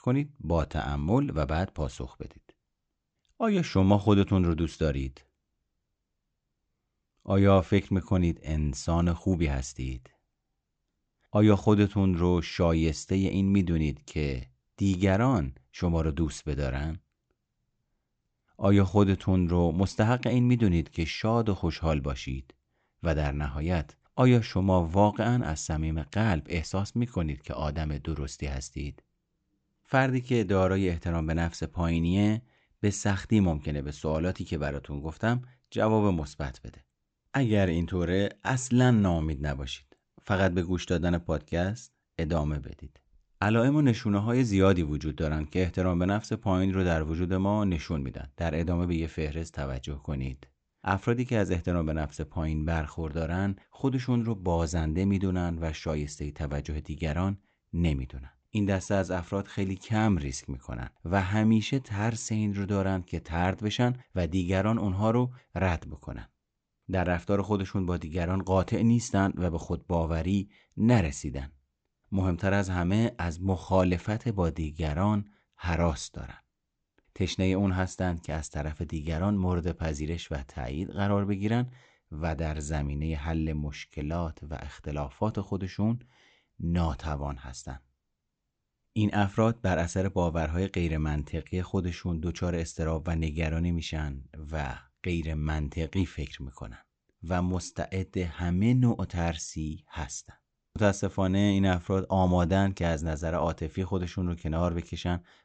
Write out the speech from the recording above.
کنید با تعمل و بعد پاسخ بدید. آیا شما خودتون رو دوست دارید؟ آیا فکر میکنید انسان خوبی هستید؟ آیا خودتون رو شایسته این میدونید که دیگران شما رو دوست بدارن؟ آیا خودتون رو مستحق این میدونید که شاد و خوشحال باشید؟ و در نهایت آیا شما واقعا از صمیم قلب احساس میکنید که آدم درستی هستید؟ فردی که دارای احترام به نفس پایینیه به سختی ممکنه به سوالاتی که براتون گفتم جواب مثبت بده. اگر اینطوره اصلا نامید نباشید. فقط به گوش دادن پادکست ادامه بدید. علائم و نشونه های زیادی وجود دارند که احترام به نفس پایین رو در وجود ما نشون میدن. در ادامه به یه فهرست توجه کنید. افرادی که از احترام به نفس پایین برخوردارن خودشون رو بازنده میدونن و شایسته توجه دیگران نمیدونن. این دسته از افراد خیلی کم ریسک میکنن و همیشه ترس این رو دارند که ترد بشن و دیگران اونها رو رد بکنن. در رفتار خودشون با دیگران قاطع نیستن و به خود باوری نرسیدن. مهمتر از همه از مخالفت با دیگران حراس دارن. تشنه اون هستند که از طرف دیگران مورد پذیرش و تایید قرار بگیرن و در زمینه حل مشکلات و اختلافات خودشون ناتوان هستند. این افراد بر اثر باورهای غیر منطقی خودشون دچار استراب و نگرانی میشن و غیر منطقی فکر میکنن و مستعد همه نوع ترسی هستند. متاسفانه این افراد آمادن که از نظر عاطفی خودشون رو کنار بکشن